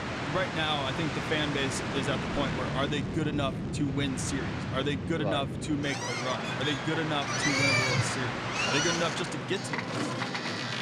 Right now I think the fan base is at the point where are they good enough to win series are they good right. enough to make a run are they good enough to win a world series are they good enough just to get to the world series